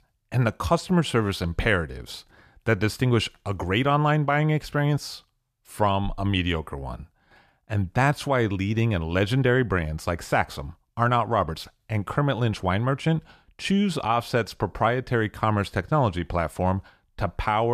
and the customer service imperatives that distinguish a great online buying experience from a mediocre one. And that's why leading and legendary brands like Saxum are not Roberts and Kermit Lynch Wine Merchant choose Offset's proprietary commerce technology platform to